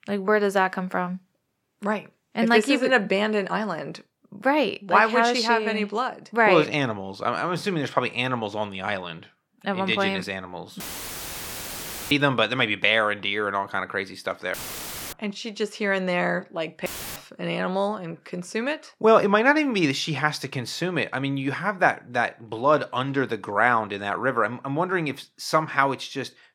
Like, where does that come from? Right. And if like, is an abandoned island. Right. Why like, would she, she have any blood? Right. Well, there's animals. I'm, I'm assuming there's probably animals on the island. At one indigenous point. animals yeah see them but there might be bear and deer and all kind of crazy stuff there and she just here and there like pick off an animal and consume it well it might not even be that she has to consume it i mean you have that, that blood under the ground in that river I'm, I'm wondering if somehow it's just